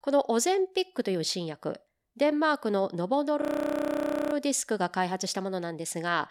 このオゼンピックという新薬、デンマークのノボノルディスクが開発したものなんですが